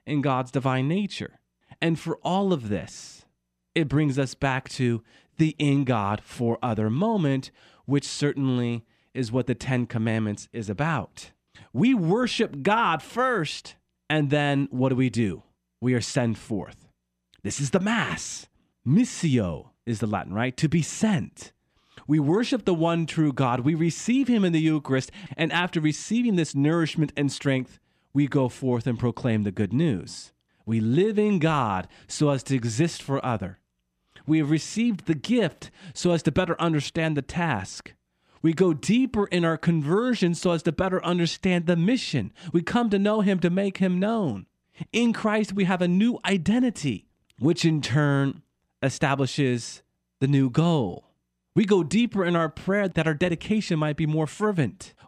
in God's divine nature. And for all of this, it brings us back to the in God for other moment, which certainly is what the Ten Commandments is about. We worship God first, and then what do we do? We are sent forth. This is the Mass. Missio is the Latin, right? To be sent. We worship the one true God. We receive him in the Eucharist, and after receiving this nourishment and strength, we go forth and proclaim the good news. We live in God so as to exist for other. We have received the gift so as to better understand the task. We go deeper in our conversion so as to better understand the mission. We come to know him to make him known. In Christ we have a new identity, which in turn establishes the new goal. We go deeper in our prayer that our dedication might be more fervent.